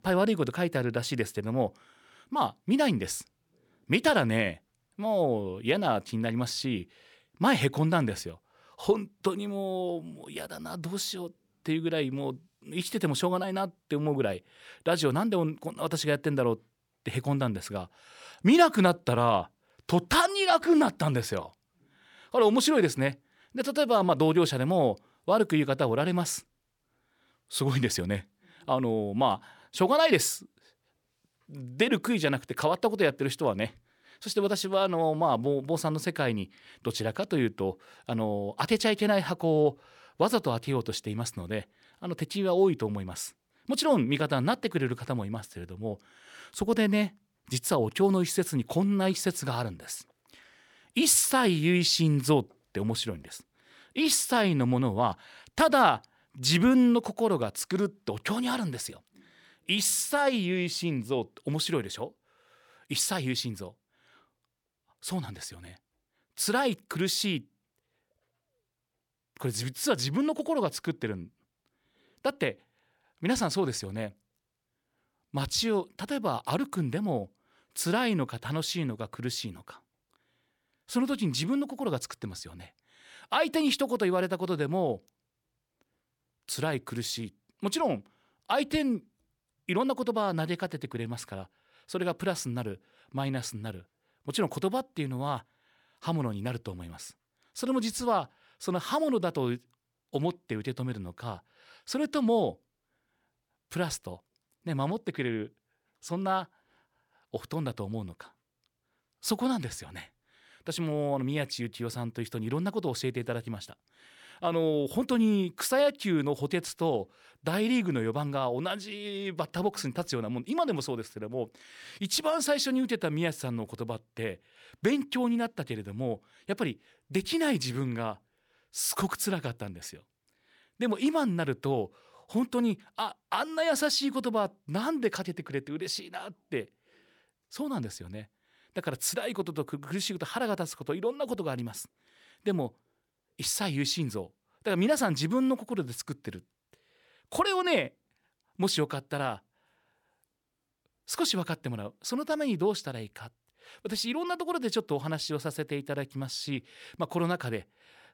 ぱい悪いこと書いてあるらしいですけれども、まあ見ないんです。見たらね、もう嫌な気になりますし、前凹んだんですよ。本当にもうもう嫌だな、どうしようっていうぐらい、もう生きててもしょうがないなって思うぐらい、ラジオなんでこんな私がやってんだろう。でへんだんですが、見なくなったら途端に楽になったんですよ。これ面白いですね。で、例えばまあ同業者でも悪く言う方おられます。すごいですよね。あのまあ、しょうがないです。出る杭じゃなくて変わったことをやってる人はね。そして、私はあのまぼ、あ、ぼさんの世界にどちらかというと、あの当てちゃいけない箱をわざと開けようとしていますので、あの敵は多いと思います。もちろん味方になってくれる方もいますけれども。そこでね実はお経の一節にこんな一節があるんです。一切有心像って面白いんです一切のものはただ自分の心が作るってお経にあるんですよ。一切唯心臓って面白いでしょ一切唯心臓。そうなんですよね。辛い苦しいこれ実は自分の心が作ってるんだ,だって皆さんそうですよね。街を例えば歩くんでも辛いのか楽しいのか苦しいのかその時に自分の心が作ってますよね相手に一言言われたことでも辛い苦しいもちろん相手にいろんな言葉投げかけて,てくれますからそれがプラスになるマイナスになるもちろん言葉っていうのは刃物になると思いますそれも実はその刃物だと思って受け止めるのかそれともプラスとね、守ってくれるそそんんななお布団だと思うのかそこなんですよね私も宮地幸雄さんという人にいろんなことを教えていただきましたあの本当に草野球の補欠と大リーグの4番が同じバッターボックスに立つようなもん今でもそうですけれども一番最初に打てた宮地さんの言葉って勉強になったけれどもやっぱりできない自分がすごく辛かったんですよ。でも今になると本当にあ,あんな優しい言葉なんでかけてくれて嬉しいなってそうなんですよねだから辛いことと苦しいこと腹が立つこといろんなことがありますでも一切有心像だから皆さん自分の心で作ってるこれをねもしよかったら少し分かってもらうそのためにどうしたらいいか私いろんなところでちょっとお話をさせていただきますし、まあ、コロナ禍で